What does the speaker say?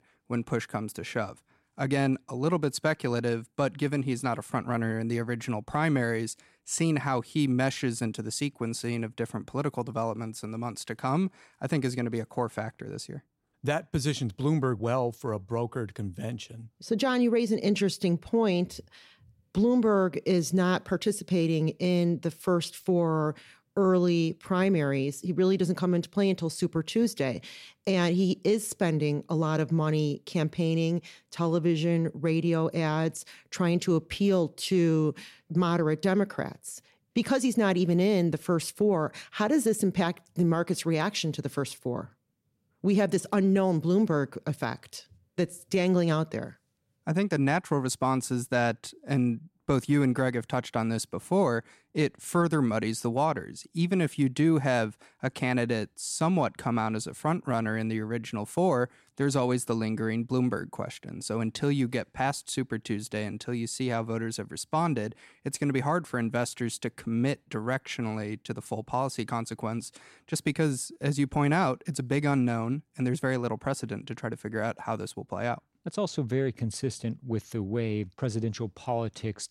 when push comes to shove. Again, a little bit speculative, but given he's not a frontrunner in the original primaries, seeing how he meshes into the sequencing of different political developments in the months to come, I think is going to be a core factor this year. That positions Bloomberg well for a brokered convention. So, John, you raise an interesting point. Bloomberg is not participating in the first four. Early primaries. He really doesn't come into play until Super Tuesday. And he is spending a lot of money campaigning, television, radio ads, trying to appeal to moderate Democrats. Because he's not even in the first four, how does this impact the market's reaction to the first four? We have this unknown Bloomberg effect that's dangling out there. I think the natural response is that, and both you and Greg have touched on this before, it further muddies the waters. Even if you do have a candidate somewhat come out as a front runner in the original four, there's always the lingering Bloomberg question. So until you get past Super Tuesday, until you see how voters have responded, it's going to be hard for investors to commit directionally to the full policy consequence, just because, as you point out, it's a big unknown and there's very little precedent to try to figure out how this will play out. That's also very consistent with the way presidential politics